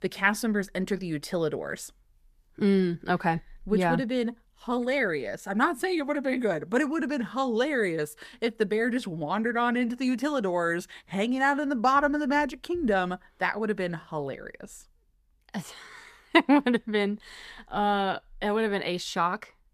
the cast members enter the utilidors. Mm, okay. Which yeah. would have been hilarious. I'm not saying it would have been good, but it would have been hilarious if the bear just wandered on into the utilidors, hanging out in the bottom of the Magic Kingdom. That would have been hilarious. It would have been, uh, it would have been a shock.